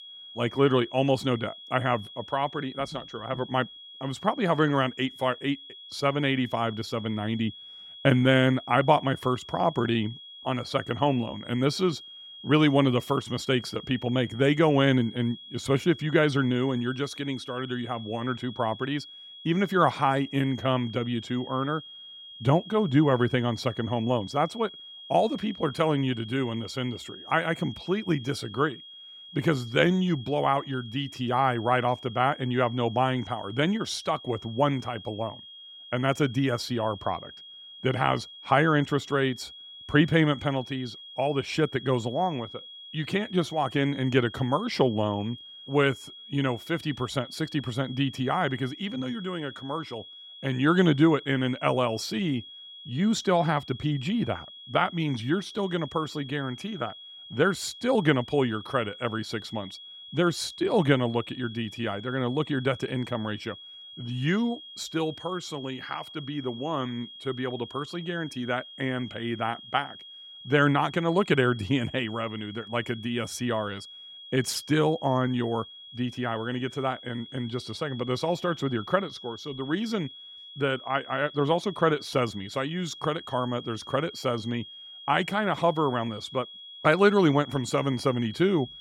like literally almost no debt. I have a property. That's not true. I have a, my. I was probably hovering around 8, 5, 8, 785 five to seven ninety, and then I bought my first property on a second home loan. And this is really one of the first mistakes that people make. They go in, and, and especially if you guys are new and you're just getting started, or you have one or two properties, even if you're a high income W two earner, don't go do everything on second home loans. That's what all the people are telling you to do in this industry I, I completely disagree because then you blow out your dti right off the bat and you have no buying power then you're stuck with one type of loan and that's a dscr product that has higher interest rates prepayment penalties all the shit that goes along with it you can't just walk in and get a commercial loan with you know 50% 60% dti because even though you're doing a commercial and you're going to do it in an llc you still have to PG that. That means you're still going to personally guarantee that. They're still going to pull your credit every six months. They're still going to look at your DTI. They're going to look at your debt-to-income ratio. You still personally have to be the one to be able to personally guarantee that and pay that back. They're not going to look at their DNA revenue They're like a DSCR is. It's still on your DTI. We're going to get to that in, in just a second, but this all starts with your credit score. So the reason that I, I there's also credit Says me. so i use credit karma there's credit Says me, i kind of hover around this but i literally went from 772